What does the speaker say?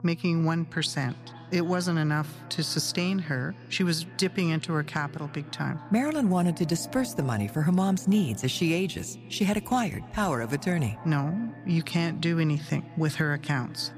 making 1%. It wasn't enough to sustain her. She was dipping into her capital big time. Marilyn wanted to disperse the money for her mom's needs as she ages. She had acquired power of attorney. No, you can't do anything with her accounts.